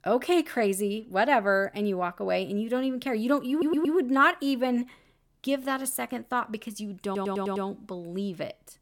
Okay, crazy, whatever. And you walk away and you don't even care. You, don't, you would not even give that a second thought because you don't believe it.